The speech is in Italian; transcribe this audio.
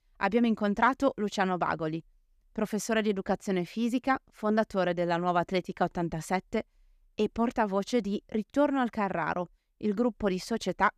Abbiamo incontrato Luciano Bagoli, professore di educazione fisica, fondatore della nuova Atletica 87 e portavoce di Ritorno al Carraro, il gruppo di società